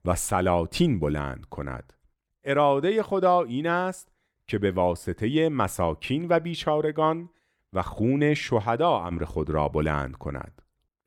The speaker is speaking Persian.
و سلاطین بلند کند اراده خدا این است که به واسطه مساکین و بیچارگان و خون شهدا امر خود را بلند کند